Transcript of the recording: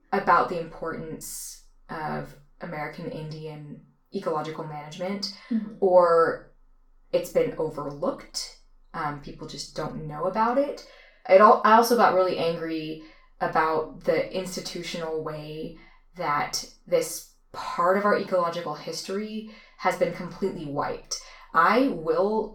about the importance of American Indian ecological management, mm-hmm. or it's been overlooked. Um, people just don't know about it. it all I also got really angry about the institutional way that this part of our ecological history has been completely wiped i will